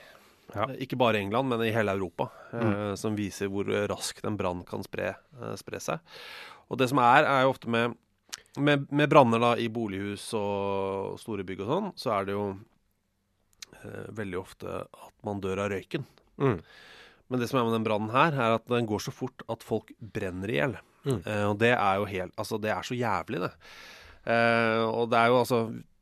Ja. Ikke bare i England, men i hele Europa. Mm. Uh, som viser hvor raskt en brann kan spre, uh, spre seg. Og det som er, er jo ofte med, med, med branner i bolighus og store bygg og sånn, så er det jo uh, veldig ofte at man dør av røyken. Mm. Men det som er med den brannen her, er at den går så fort at folk brenner i hjel. Mm. Uh, og det er jo helt Altså, det er så jævlig, det. Uh, og det er jo altså